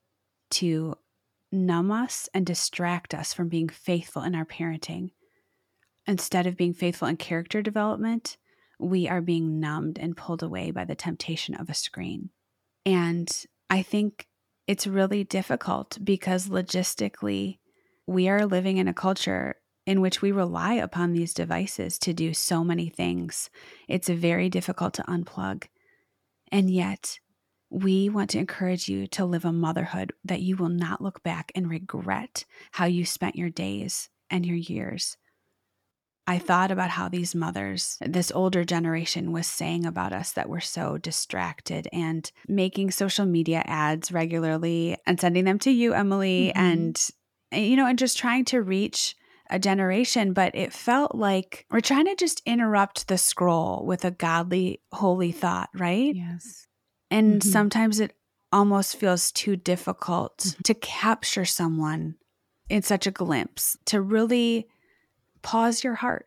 to numb us and distract us from being faithful in our parenting instead of being faithful in character development we are being numbed and pulled away by the temptation of a screen and i think it's really difficult because logistically, we are living in a culture in which we rely upon these devices to do so many things. It's very difficult to unplug. And yet, we want to encourage you to live a motherhood that you will not look back and regret how you spent your days and your years. I thought about how these mothers, this older generation was saying about us that we're so distracted and making social media ads regularly and sending them to you, Emily, mm-hmm. and you know, and just trying to reach a generation, but it felt like we're trying to just interrupt the scroll with a godly, holy thought, right? Yes. And mm-hmm. sometimes it almost feels too difficult mm-hmm. to capture someone in such a glimpse to really pause your